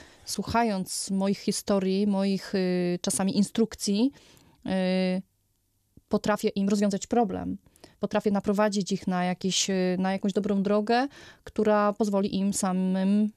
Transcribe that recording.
słuchając moich historii, moich czasami instrukcji, potrafię im rozwiązać problem, potrafię naprowadzić ich na, jakiś, na jakąś dobrą drogę, która pozwoli im samym